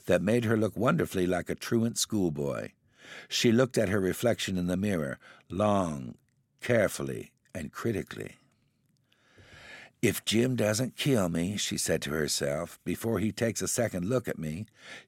that made her look wonderfully like a truant schoolboy. She looked at her reflection in the mirror long, carefully, and critically. If Jim doesn't kill me, she said to herself, before he takes a second look at me,